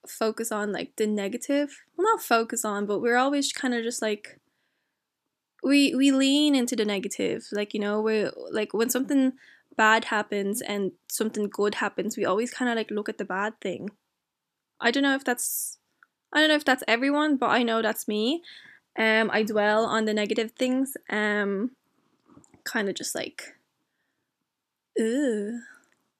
focus on like the negative. Well, not focus on, but we're always kind of just like we we lean into the negative. Like you know, we're like when something bad happens and something good happens, we always kind of like look at the bad thing. I don't know if that's I don't know if that's everyone, but I know that's me. Um, I dwell on the negative things. Um, kind of just like. Ew.